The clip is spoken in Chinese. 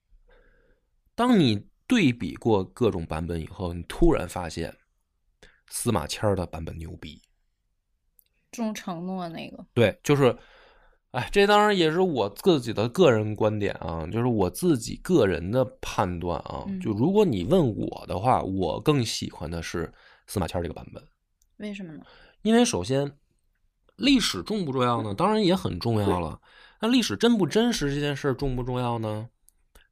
？当你对比过各种版本以后，你突然发现司马迁的版本牛逼，重承诺那个。对，就是，哎，这当然也是我自己的个人观点啊，就是我自己个人的判断啊。嗯、就如果你问我的话，我更喜欢的是。司马迁这个版本，为什么呢？因为首先，历史重不重要呢？当然也很重要了。但历史真不真实这件事重不重要呢